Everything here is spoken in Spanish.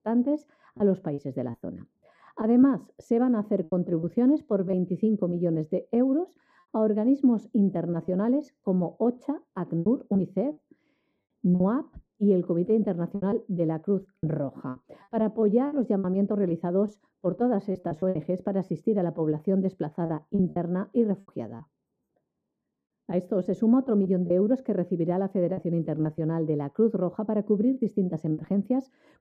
a los países de la zona. Además, se van a hacer contribuciones por 25 millones de euros a organismos internacionales como OCHA, ACNUR, UNICEF. NUAP y el Comité Internacional de la Cruz Roja, para apoyar los llamamientos realizados por todas estas ONGs para asistir a la población desplazada interna y refugiada. A esto se suma otro millón de euros que recibirá la Federación Internacional de la Cruz Roja para cubrir distintas emergencias,